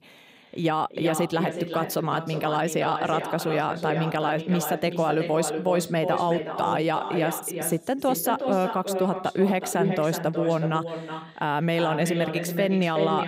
ja, ja sitten lähetty katsomaan, että minkälaisia ratkaisuja tai minkälaisi, missä tekoäly voisi vois meitä auttaa. Ja, ja, sitten tuossa 2019 vuonna ää, meillä on esimerkiksi Fennialla